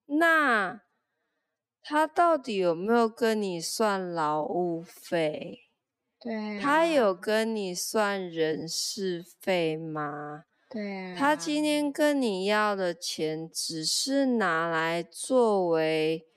那他到底有没有跟你算劳务费？他、啊、有跟你算人事费吗？他、啊、今天跟你要的钱，只是拿来作为